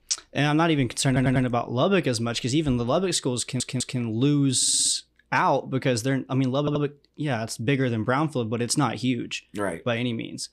And I'm not even concerned about Lubbock as much because even the Lubbock schools can lose out because they're I mean Lubbock, yeah, it's bigger than Brownfield, but it's not huge. Right. By any means.